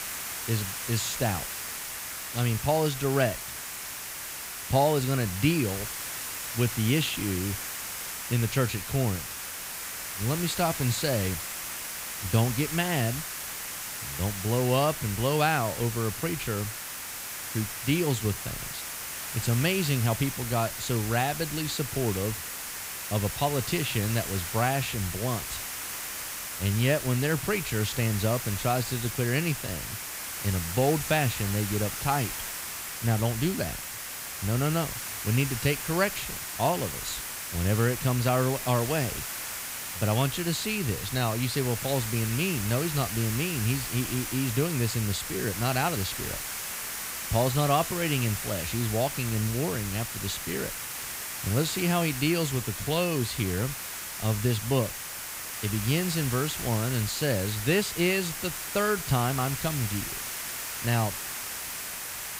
is is stout. I mean, Paul is direct. Paul is going to deal with the issue in the church at Corinth. Let me stop and say don't get mad. And don't blow up and blow out over a preacher who deals with things. It's amazing how people got so rapidly supportive of a politician that was brash and blunt. And yet, when their preacher stands up and tries to declare anything in a bold fashion, they get uptight. Now, don't do that. No, no, no. We need to take correction, all of us, whenever it comes our, our way. But I want you to see this. Now, you say, well, Paul's being mean. No, he's not being mean. He's, he, he's doing this in the spirit, not out of the spirit. Paul's not operating in flesh. He's walking and warring after the spirit. And let's see how he deals with the close here of this book. It begins in verse 1 and says, This is the third time I'm coming to you. Now,